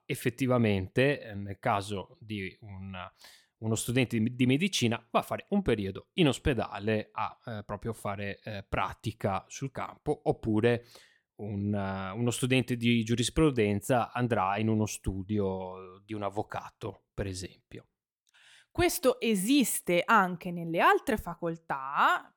effettivamente, eh, nel caso di un, uno studente di, m- di medicina, va a fare un periodo in ospedale a eh, proprio fare eh, pratica sul campo, oppure un, uh, uno studente di giurisprudenza andrà in uno studio di un avvocato, per esempio. Questo esiste anche nelle altre facoltà,